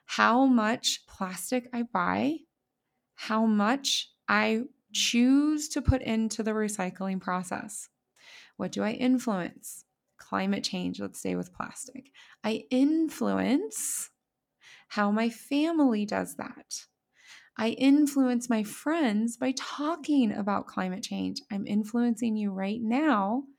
how much plastic i buy how much i choose to put into the recycling process what do i influence climate change let's say with plastic i influence how my family does that. I influence my friends by talking about climate change. I'm influencing you right now